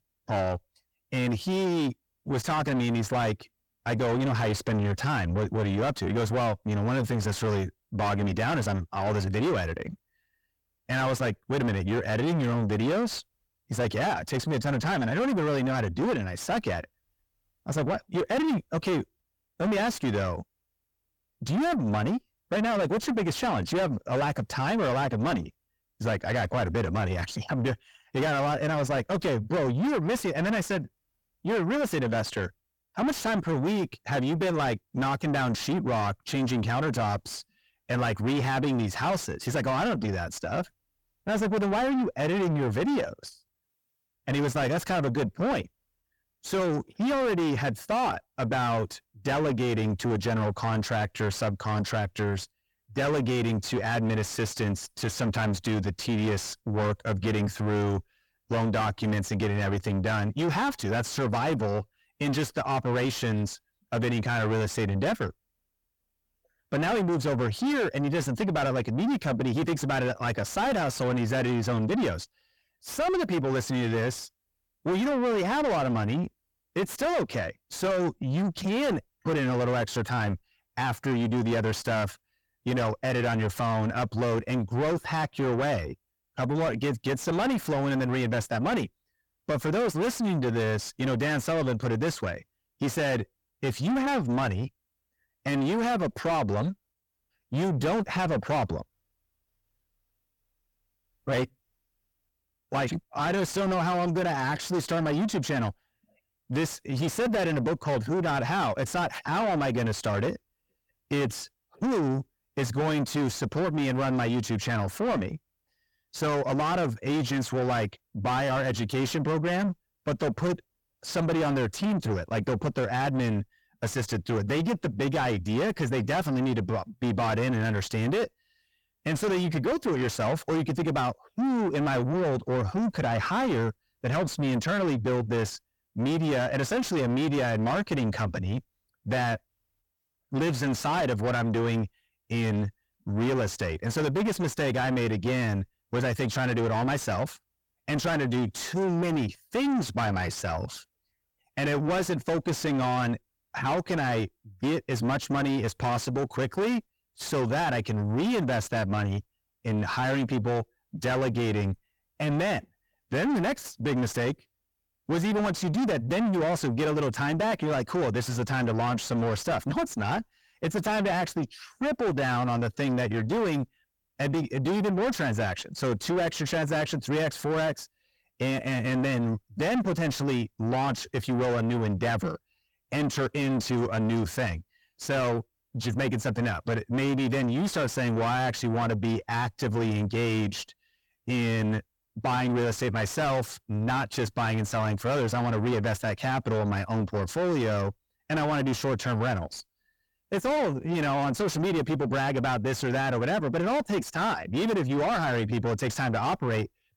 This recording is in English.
call, and he was talking to me and he's like I go you know how are you spend your time what what are you up to he goes well you know one of the things that's really bogging me down is I'm all this video editing and I was like wait a minute you're editing your own videos he's like yeah it takes me a ton of time and I don't even really know how to do it and I suck at it I was like what you're editing okay let me ask you though do you have money right now like what's your biggest challenge do you have a lack of time or a lack of money he's like i got quite a bit of money actually i'm you got a lot and i was like okay bro you're missing it. and then i said you're a real estate investor. How much time per week have you been like knocking down sheetrock, changing countertops, and like rehabbing these houses? He's like, Oh, I don't do that stuff. And I was like, Well, then why are you editing your videos? And he was like, That's kind of a good point. So he already had thought about delegating to a general contractor, subcontractors, delegating to admin assistants to sometimes do the tedious work of getting through. Loan documents and getting everything done. You have to. That's survival in just the operations of any kind of real estate endeavor. But now he moves over here and he doesn't think about it like a media company. He thinks about it like a side hustle and he's editing his own videos. Some of the people listening to this, well, you don't really have a lot of money. It's still okay. So you can put in a little extra time after you do the other stuff, you know, edit on your phone, upload and growth hack your way. Couple more, get get some money flowing and then reinvest that money. But for those listening to this, you know, Dan Sullivan put it this way. He said, if you have money and you have a problem, you don't have a problem. Right. Like I just don't know how I'm gonna actually start my YouTube channel. This he said that in a book called Who Not How. It's not how am I gonna start it? It's who is going to support me and run my YouTube channel for me. So, a lot of agents will like buy our education program, but they'll put somebody on their team through it. Like they'll put their admin assisted through it. They get the big idea because they definitely need to b- be bought in and understand it. And so that you could go through it yourself, or you could think about who in my world or who could I hire that helps me internally build this media and essentially a media and marketing company that lives inside of what I'm doing in real estate. And so, the biggest mistake I made again. Was I think trying to do it all myself, and trying to do too many things by myself, and it wasn't focusing on how can I get as much money as possible quickly so that I can reinvest that money in hiring people, delegating, and then then the next big mistake was even once you do that, then you also get a little time back. You're like, cool, this is the time to launch some more stuff. No, it's not. It's the time to actually triple down on the thing that you're doing. And be, do even more transactions. So, two extra transactions, three X, four X, and, and, and then, then potentially launch, if you will, a new endeavor, enter into a new thing. So, just making something up. But maybe then you start saying, well, I actually want to be actively engaged in buying real estate myself, not just buying and selling for others. I want to reinvest that capital in my own portfolio and I want to do short term rentals. It's all, you know, on social media, people brag about this or that or whatever, but it all takes time. Even if you are hiring people, it takes time to operate.